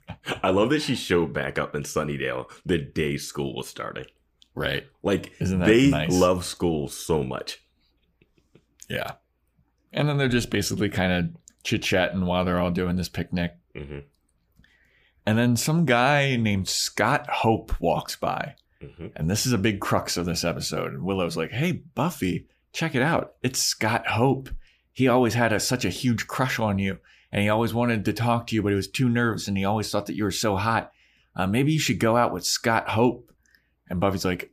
I love that she showed back up in Sunnydale the day school was starting. Right. Like, Isn't they nice. love school so much. Yeah. And then they're just basically kind of chit chatting while they're all doing this picnic. Mm-hmm. And then some guy named Scott Hope walks by and this is a big crux of this episode and willow's like hey buffy check it out it's scott hope he always had a, such a huge crush on you and he always wanted to talk to you but he was too nervous and he always thought that you were so hot uh, maybe you should go out with scott hope and buffy's like